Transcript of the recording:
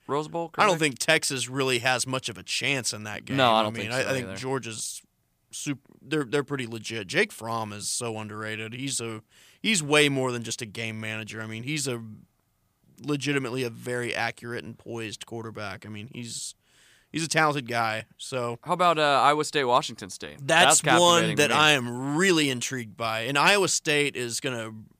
Rose Bowl, I don't think Texas really has much of a chance in that game. No, I don't I mean. think so I, I think Georgia's super. They're they're pretty legit. Jake Fromm is so underrated. He's a he's way more than just a game manager. I mean, he's a legitimately a very accurate and poised quarterback. I mean, he's he's a talented guy. So how about uh, Iowa State, Washington State? That's, that's one that I am really intrigued by. And Iowa State is gonna